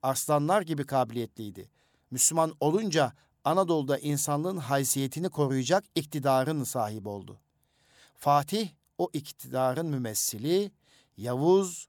aslanlar gibi kabiliyetliydi. Müslüman olunca Anadolu'da insanlığın haysiyetini koruyacak iktidarın sahibi oldu. Fatih o iktidarın mümessili, Yavuz